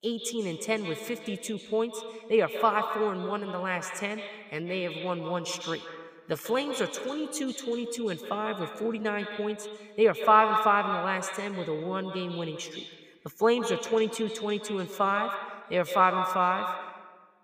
18 and 10 with 52 points they are five four and one in the last 10 and they have won one straight the Flames are 22 22 and 5 with 49 points. They are 5 and 5 in the last 10 with a one game winning streak. The Flames are 22 22 and 5. They are 5 and